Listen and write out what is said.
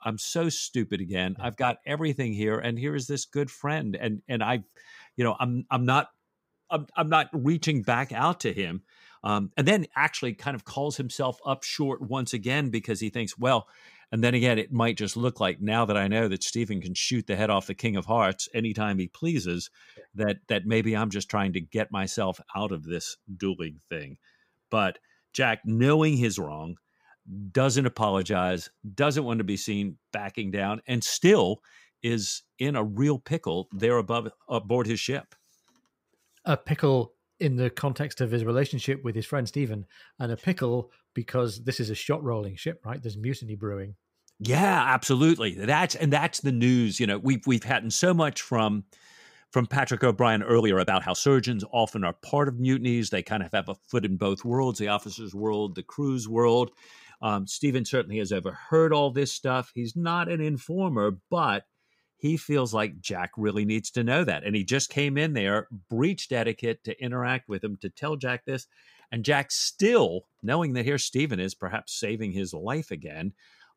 I'm so stupid again. I've got everything here, and here is this good friend, and and I, you know, I'm I'm not I'm, I'm not reaching back out to him, Um, and then actually kind of calls himself up short once again because he thinks, well, and then again, it might just look like now that I know that Stephen can shoot the head off the King of Hearts anytime he pleases, yeah. that that maybe I'm just trying to get myself out of this dueling thing. But Jack, knowing his wrong. Doesn't apologize, doesn't want to be seen backing down, and still is in a real pickle there above aboard his ship. A pickle in the context of his relationship with his friend Stephen, and a pickle because this is a shot-rolling ship, right? There's mutiny brewing. Yeah, absolutely. That's and that's the news. You know, we've we've had so much from. From Patrick O'Brien earlier about how surgeons often are part of mutinies. They kind of have a foot in both worlds the officer's world, the crew's world. Um, Stephen certainly has overheard all this stuff. He's not an informer, but he feels like Jack really needs to know that. And he just came in there, breached etiquette to interact with him, to tell Jack this. And Jack, still knowing that here Stephen is perhaps saving his life again.